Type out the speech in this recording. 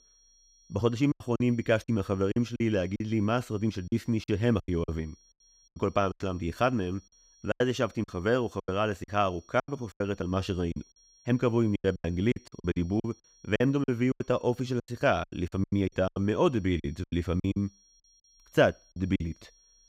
בחודשים האחרונים ביקשתי מהחברים שלי להגיד לי מה הסרטים של דיסני שהם הכי אוהבים בכל פעם השלמתי אחד מהם ואז ישבתי עם חבר או חברה לשיחה ארוכה וחופרת על מה שראינו. הם קבעו אם נראה באנגלית או בדיבוב, והם גם הביאו את האופי של השיחה, לפעמים היא הייתה מאוד דבילית ולפעמים... קצת דבילית.